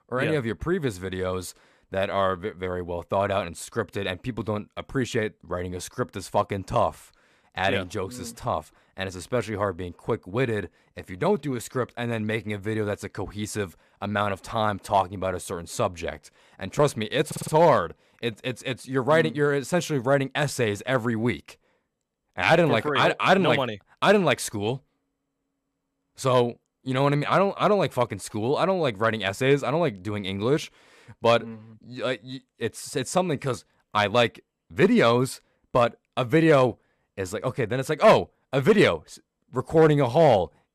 or yeah. any of your previous videos that are v- very well thought out and scripted, and people don't appreciate writing a script is fucking tough. Adding yeah. jokes is tough, and it's especially hard being quick-witted if you don't do a script and then making a video that's a cohesive amount of time talking about a certain subject. And trust me, it's hard. It, it's it's you're writing, you're essentially writing essays every week. And I didn't you're like. I I didn't no like. Money. I didn't like school. So you know what I mean. I don't. I don't like fucking school. I don't like writing essays. I don't like doing English. But mm-hmm. it's it's something because I like videos, but a video. It's like, okay, then it's like, oh, a video recording a haul.